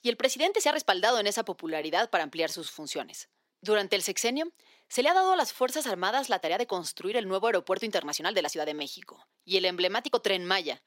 y el presidente se ha respaldado en esa popularidad para ampliar sus funciones. Durante el sexenio, se le ha dado a las Fuerzas Armadas la tarea de construir el nuevo aeropuerto internacional de la Ciudad de México. Y el emblemático tren Maya,